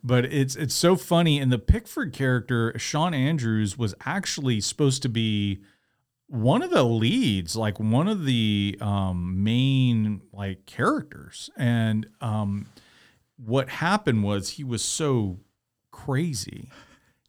But it's it's so funny, and the Pickford character, Sean Andrews, was actually supposed to be one of the leads, like one of the um, main like characters. And um, what happened was he was so crazy.